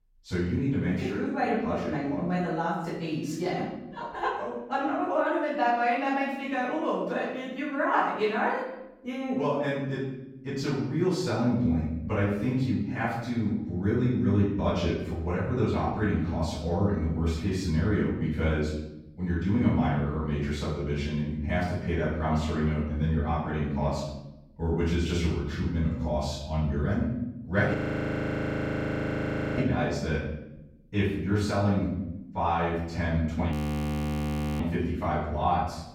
So you need to make That's sure a good way to the put budget Mason we're the last to eat. Yeah. I'm not, I'm not well, I'm a lot of it that way. And that makes me go, oh, but you, you're right, you know? Yeah. You... Well, and it it's a real selling point, but I think you have to really, really budget for whatever those operating costs are in the worst case scenario. Because when you're doing a minor or a major subdivision and you have to pay that promissory note and then your operating costs, or which is just a recoupment of costs on your end, recognize that if you're selling 5, 10, 20, 55 lots,